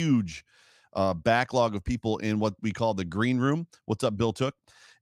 uh, backlog of people in what we call the green room. What's up, Bill Took?